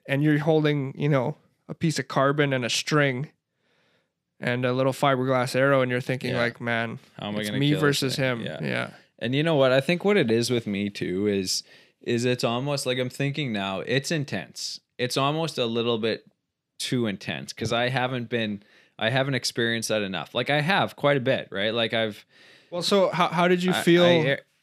and you're holding you know a piece of carbon and a string and a little fiberglass arrow, and you're thinking, yeah. like, man, it's me versus me. him. Yeah. yeah. And you know what? I think what it is with me too is is it's almost like I'm thinking now, it's intense. It's almost a little bit too intense because I haven't been I haven't experienced that enough. Like I have quite a bit, right? Like I've well, so how how did you feel I,